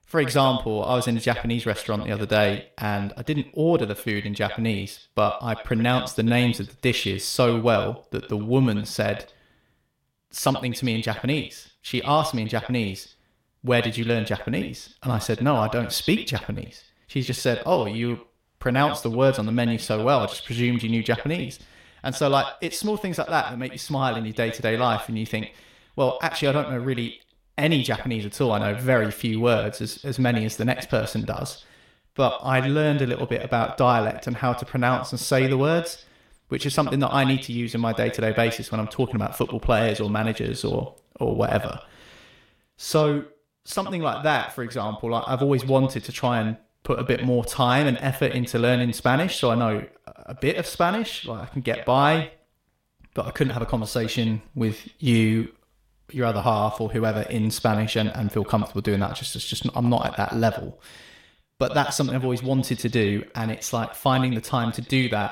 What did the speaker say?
For example, I was in a Japanese restaurant the other day, and I didn't order the food in Japanese, but I pronounced the names of the dishes so well that the woman said something to me in Japanese. She asked me in Japanese. Where did you learn Japanese? And I said, No, I don't speak Japanese. She's just said, Oh, you pronounce the words on the menu so well. I just presumed you knew Japanese. And so, like, it's small things like that that make you smile in your day to day life. And you think, Well, actually, I don't know really any Japanese at all. I know very few words, as, as many as the next person does. But I learned a little bit about dialect and how to pronounce and say the words, which is something that I need to use in my day to day basis when I'm talking about football players or managers or, or whatever. So, Something like that, for example, like I've always wanted to try and put a bit more time and effort into learning Spanish. So I know a bit of Spanish, like I can get by, but I couldn't have a conversation with you, your other half, or whoever in Spanish and, and feel comfortable doing that. Just, it's just, I'm not at that level. But that's something I've always wanted to do. And it's like finding the time to do that